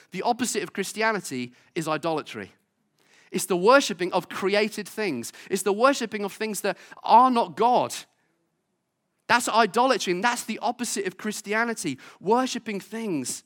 the opposite of Christianity is idolatry. It's the worshipping of created things, it's the worshipping of things that are not God. That's idolatry, and that's the opposite of Christianity, worshipping things